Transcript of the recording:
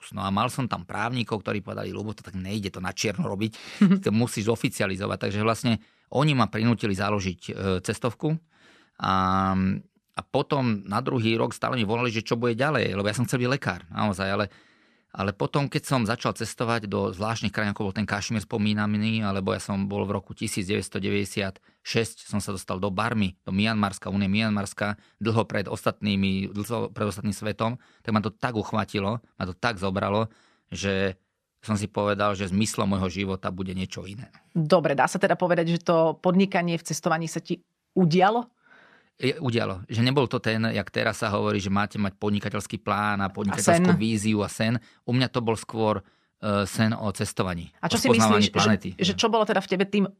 No a mal som tam právnikov, ktorí povedali, že tak nejde to na čierno robiť, Ty to musíš oficializovať. Takže vlastne oni ma prinútili založiť cestovku a a potom na druhý rok stále mi volali, že čo bude ďalej, lebo ja som chcel byť lekár, naozaj, ale, ale potom, keď som začal cestovať do zvláštnych krajín, ako bol ten Kašmír spomínaný, alebo ja som bol v roku 1996, som sa dostal do Barmy, do Mianmarska, Unie Mianmarska, dlho pred, ostatnými, dlho pred ostatným svetom, tak ma to tak uchvatilo, ma to tak zobralo, že som si povedal, že zmyslom môjho života bude niečo iné. Dobre, dá sa teda povedať, že to podnikanie v cestovaní sa ti udialo? Udialo. Že nebol to ten, jak teraz sa hovorí, že máte mať podnikateľský plán a podnikateľskú a víziu a sen. U mňa to bol skôr sen o cestovaní. A čo o si myslíš, že, no. že Čo bolo teda v tebe tým